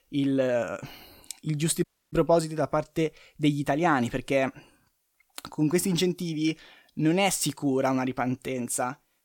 il, il giusto proposito da parte degli italiani. Perché con questi incentivi non è sicura una ripartenza,